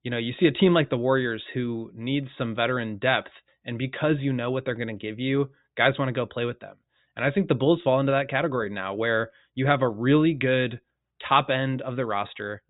you know, you see a team like the warriors who needs some veteran depth. And because you know what they're going to give you guys want to go play with them. And I think the bulls fall into that category now where you have a really good top end of the roster